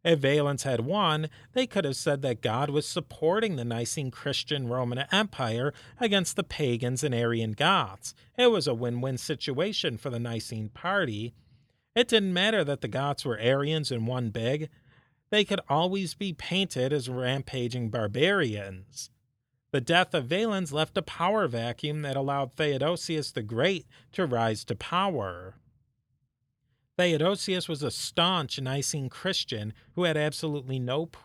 If Valens had won, they could have said that God was supporting the Nicene Christian Roman Empire against the pagans and Arian Goths. It was a win win situation for the Nicene party it didn't matter that the gods were arians in one big. they could always be painted as rampaging barbarians. the death of valens left a power vacuum that allowed theodosius the great to rise to power theodosius was a staunch nicene christian who had absolutely no